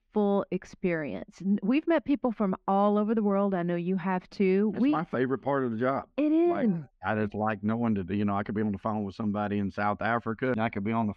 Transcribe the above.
full experience. We've met people from all over the world. I know you have too. It's we, my favorite part of the job. It is. Like, I just like knowing that you know I could be on the phone with somebody in South Africa and I could be on the